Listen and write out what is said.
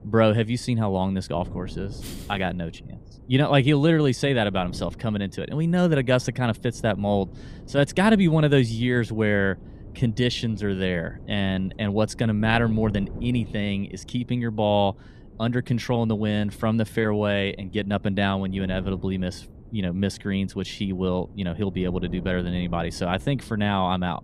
bro have you seen how long this golf course is i got no chance you know like he'll literally say that about himself coming into it and we know that augusta kind of fits that mold so it's got to be one of those years where conditions are there and and what's going to matter more than anything is keeping your ball under control in the wind from the fairway and getting up and down when you inevitably miss you know miss greens which he will you know he'll be able to do better than anybody so i think for now i'm out